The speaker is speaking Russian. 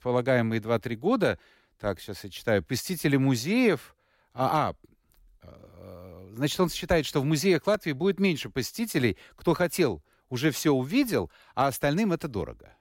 2-3 года. Так, сейчас я читаю. Посетители музеев... А, а, значит, он считает, что в музеях Латвии будет меньше посетителей. Кто хотел, уже все увидел, а остальным это дорого.